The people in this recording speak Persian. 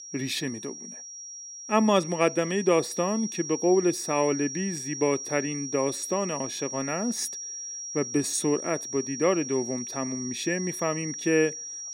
ریشه می دوونه. اما از مقدمه داستان که به قول سالبی زیباترین داستان عاشقان است و به سرعت با دیدار دوم تموم میشه میفهمیم